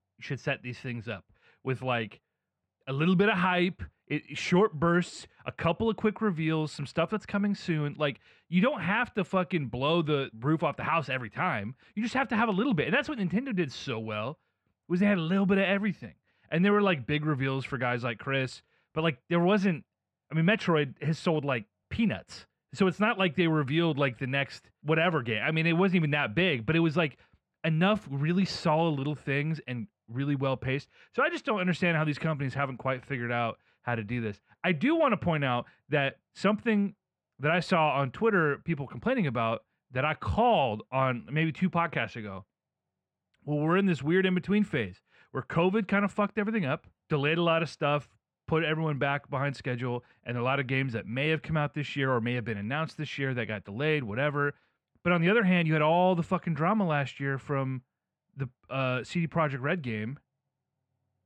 should set these things up with like a little bit of hype, short bursts, a couple of quick reveals, some stuff that's coming soon. Like you don't have to fucking blow the roof off the house every time. You just have to have a little bit. And that's what Nintendo did so well, was they had a little bit of everything. And there were like big reveals for guys like Chris, but like there wasn't I mean, Metroid has sold like peanuts. So, it's not like they revealed like the next whatever game. I mean, it wasn't even that big, but it was like enough really solid little things and really well paced. So, I just don't understand how these companies haven't quite figured out how to do this. I do want to point out that something that I saw on Twitter people complaining about that I called on maybe two podcasts ago. Well, we're in this weird in between phase where COVID kind of fucked everything up, delayed a lot of stuff put everyone back behind schedule and a lot of games that may have come out this year or may have been announced this year that got delayed whatever but on the other hand you had all the fucking drama last year from the uh, cd project red game